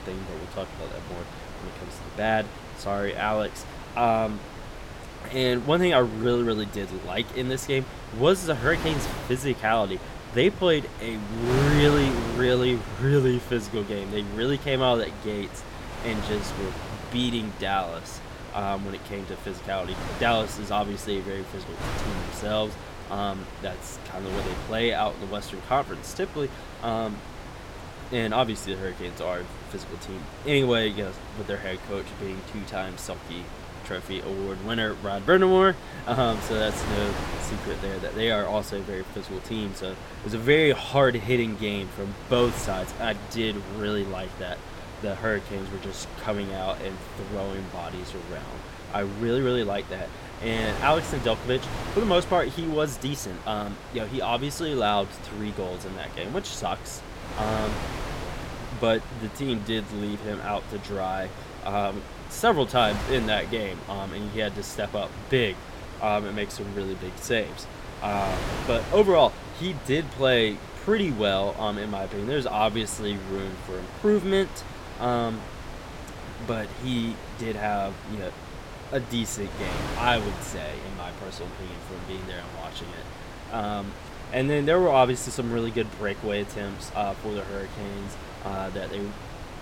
thing, but we'll talk about that more when it comes to the bad. Sorry, Alex. Um, and one thing I really, really did like in this game was the Hurricanes' physicality. They played a really, really, really physical game. They really came out of that gates and just were beating Dallas um, when it came to physicality. Dallas is obviously a very physical team themselves. Um, that's kind of the way they play out in the Western Conference typically. Um, and obviously, the Hurricanes are a physical team anyway, you know, with their head coach being two times sulky. Trophy award winner Rod Um, so that's no secret there. That they are also a very physical team, so it was a very hard hitting game from both sides. I did really like that the Hurricanes were just coming out and throwing bodies around. I really really like that. And Alex and for the most part, he was decent. Um, you know, he obviously allowed three goals in that game, which sucks. Um, but the team did leave him out to dry. Um, Several times in that game, um, and he had to step up big, um, and make some really big saves. Um, but overall, he did play pretty well. Um, in my opinion, there's obviously room for improvement. Um, but he did have you know a decent game, I would say, in my personal opinion, from being there and watching it. Um, and then there were obviously some really good breakaway attempts uh, for the Hurricanes uh, that they